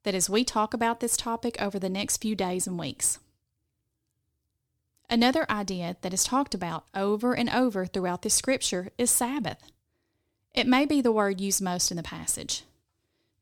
that as we talk about this topic over the next few days and weeks. Another idea that is talked about over and over throughout this scripture is Sabbath. It may be the word used most in the passage.